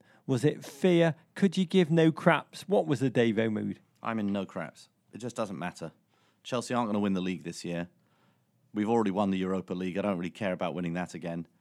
Was it fear? Could you give no craps? What was the Davo mood? I'm in no craps. It just doesn't matter. Chelsea aren't going to win the league this year. We've already won the Europa League. I don't really care about winning that again.